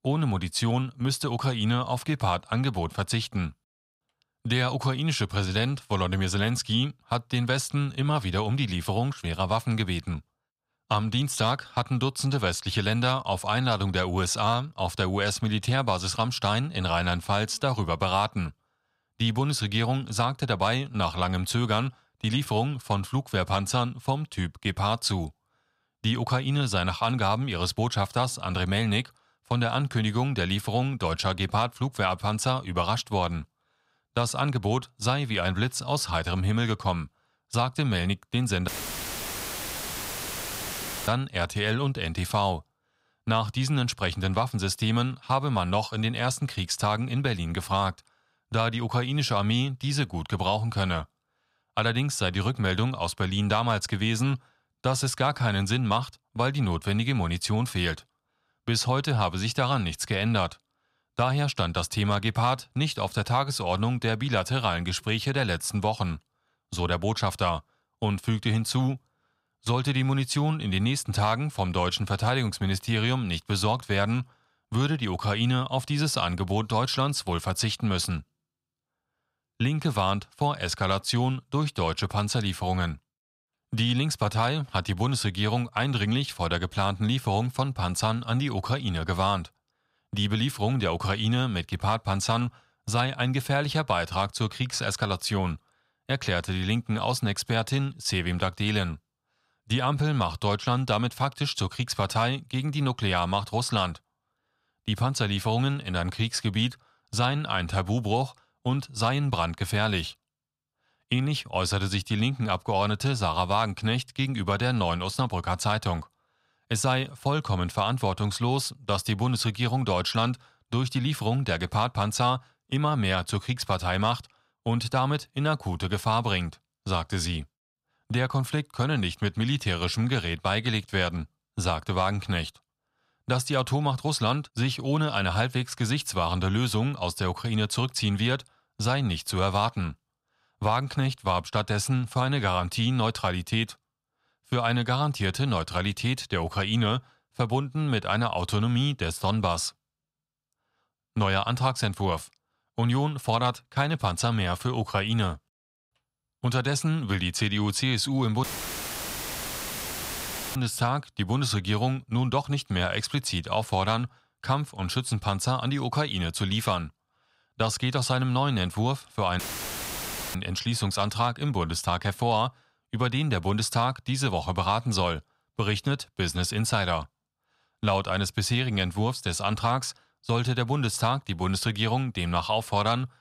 Ohne Munition müsste Ukraine auf Gepardangebot angebot verzichten. Der ukrainische Präsident Volodymyr Zelenskyy hat den Westen immer wieder um die Lieferung schwerer Waffen gebeten. Am Dienstag hatten Dutzende westliche Länder auf Einladung der USA auf der US-Militärbasis Rammstein in Rheinland-Pfalz darüber beraten. Die Bundesregierung sagte dabei nach langem Zögern die Lieferung von Flugwehrpanzern vom Typ Gepard zu. Die Ukraine sei nach Angaben ihres Botschafters André Melnik von der Ankündigung der Lieferung deutscher Gepard-Flugwehrpanzer überrascht worden. Das Angebot sei wie ein Blitz aus heiterem Himmel gekommen, sagte Melnik den Sendern RTL und NTV. Nach diesen entsprechenden Waffensystemen habe man noch in den ersten Kriegstagen in Berlin gefragt, da die ukrainische Armee diese gut gebrauchen könne. Allerdings sei die Rückmeldung aus Berlin damals gewesen, dass es gar keinen Sinn macht, weil die notwendige Munition fehlt. Bis heute habe sich daran nichts geändert. Daher stand das Thema Gepard nicht auf der Tagesordnung der bilateralen Gespräche der letzten Wochen, so der Botschafter, und fügte hinzu, sollte die Munition in den nächsten Tagen vom deutschen Verteidigungsministerium nicht besorgt werden, würde die Ukraine auf dieses Angebot Deutschlands wohl verzichten müssen. Linke warnt vor Eskalation durch deutsche Panzerlieferungen. Die Linkspartei hat die Bundesregierung eindringlich vor der geplanten Lieferung von Panzern an die Ukraine gewarnt. Die Belieferung der Ukraine mit Gepard-Panzern sei ein gefährlicher Beitrag zur Kriegseskalation, erklärte die linken Außenexpertin Sevim Dagdelen. Die Ampel macht Deutschland damit faktisch zur Kriegspartei gegen die Nuklearmacht Russland. Die Panzerlieferungen in ein Kriegsgebiet seien ein Tabubruch und seien brandgefährlich. Ähnlich äußerte sich die linken Abgeordnete Sarah Wagenknecht gegenüber der neuen Osnabrücker Zeitung. Es sei vollkommen verantwortungslos, dass die Bundesregierung Deutschland durch die Lieferung der Gepaartpanzer immer mehr zur Kriegspartei macht und damit in akute Gefahr bringt, sagte sie. Der Konflikt könne nicht mit militärischem Gerät beigelegt werden, sagte Wagenknecht. Dass die Atommacht Russland sich ohne eine halbwegs gesichtswahrende Lösung aus der Ukraine zurückziehen wird, sei nicht zu erwarten. Wagenknecht warb stattdessen für eine Neutralität. Für eine garantierte Neutralität der Ukraine, verbunden mit einer Autonomie des Donbass. Neuer Antragsentwurf. Union fordert keine Panzer mehr für Ukraine. Unterdessen will die CDU-CSU im Bundestag die Bundesregierung nun doch nicht mehr explizit auffordern, Kampf- und Schützenpanzer an die Ukraine zu liefern. Das geht aus seinem neuen Entwurf für einen Entschließungsantrag im Bundestag hervor, über den der Bundestag diese Woche beraten soll, berichtet Business Insider. Laut eines bisherigen Entwurfs des Antrags sollte der Bundestag die Bundesregierung demnach auffordern,